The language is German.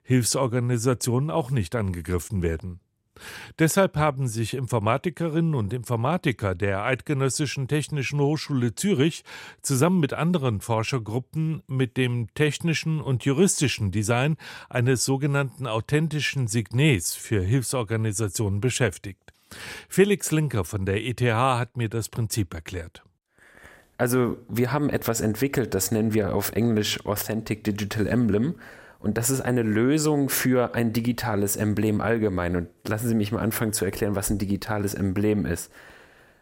Hilfsorganisationen auch nicht angegriffen werden. Deshalb haben sich Informatikerinnen und Informatiker der Eidgenössischen Technischen Hochschule Zürich zusammen mit anderen Forschergruppen mit dem technischen und juristischen Design eines sogenannten authentischen Signets für Hilfsorganisationen beschäftigt. Felix Linker von der ETH hat mir das Prinzip erklärt. Also wir haben etwas entwickelt, das nennen wir auf Englisch Authentic Digital Emblem. Und das ist eine Lösung für ein digitales Emblem allgemein. Und lassen Sie mich mal anfangen zu erklären, was ein digitales Emblem ist.